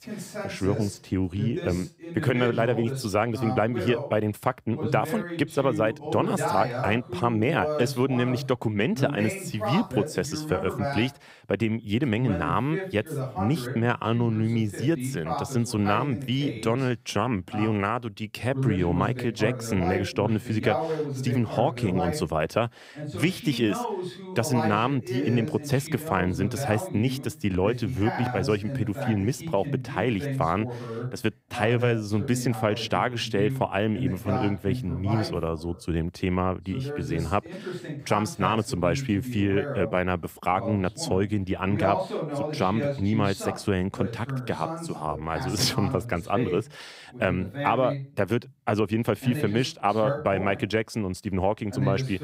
Verschwörungstheorie. Ähm wir können da leider wenig zu sagen, deswegen bleiben wir hier bei den Fakten. Und davon gibt es aber seit Donnerstag ein paar mehr. Es wurden nämlich Dokumente eines Zivilprozesses veröffentlicht, bei dem jede Menge Namen jetzt nicht mehr anonymisiert sind. Das sind so Namen wie Donald Trump, Leonardo DiCaprio, Michael Jackson, der gestorbene Physiker Stephen Hawking und so weiter. Wichtig ist, das sind Namen, die in den Prozess gefallen sind. Das heißt nicht, dass die Leute wirklich bei solchem pädophilen Missbrauch beteiligt waren. Das wird teilweise so ein bisschen falsch dargestellt, vor allem eben von irgendwelchen Memes oder so zu dem Thema, die ich gesehen habe. Trumps Name zum Beispiel fiel äh, bei einer Befragung einer Zeugin, die angab, zu Trump niemals sexuellen Kontakt gehabt zu haben. Also ist schon was ganz anderes. Ähm, aber da wird also auf jeden Fall viel vermischt. Aber bei Michael Jackson und Stephen Hawking zum Beispiel